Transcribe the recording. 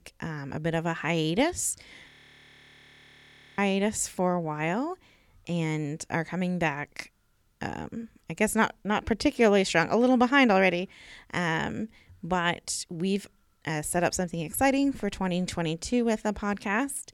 um, a bit of a hiatus hiatus for a while and are coming back um, I guess not not particularly strong a little behind already um, but we've uh, set up something exciting for 2022 with a podcast,